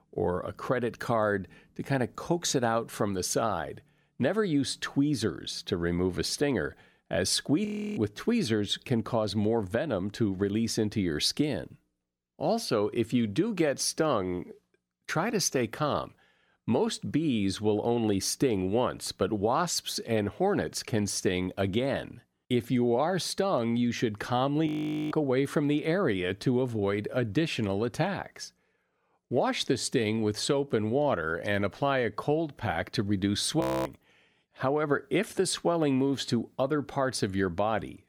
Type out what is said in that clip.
or a credit card to kind of coax it out from the side. Never use tweezers to remove a stinger, as squeezing it with tweezers can cause more venom to release into your skin. Also, if you do get stung, try to stay calm. Most bees will only sting once, but wasps and hornets can sting again. If you are stung, you should calmly walk away from the area to avoid additional attacks. Wash the sting with soap and water and apply a cold pack to reduce swelling. However, if the swelling moves to other parts of your body,